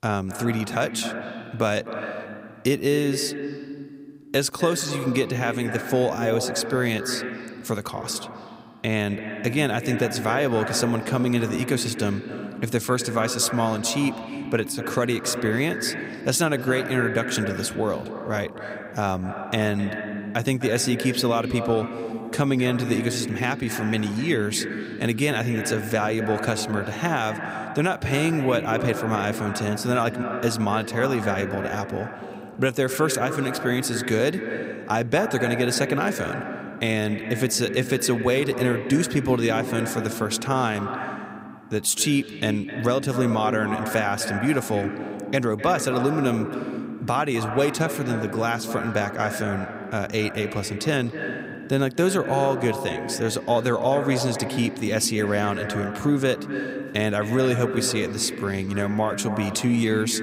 um, 3D touch, but. It is as close as you can get to having the full iOS experience for the cost. And again, I think that's viable because someone coming into the ecosystem, if their first device is small and cheap, but it's a cruddy experience, that's not a great introduction to this world, right? Um, and I think the SE keeps a lot of people coming into the ecosystem happy for many years. And again, I think that's a valuable customer to have. They're not paying what I paid for my iPhone ten, so they're not like as monetarily valuable to Apple but if their first iPhone experience is good, i bet they're going to get a second iPhone. And if it's a if it's a way to introduce people to the iPhone for the first time that's cheap and relatively modern and fast and beautiful and robust, that aluminum body is way tougher than the glass front and back iPhone uh, 8 8 plus and 10, then like those are all good things. There's all there're all reasons to keep the SE around and to improve it, and i really hope we see it this spring. You know, March will be 2 years.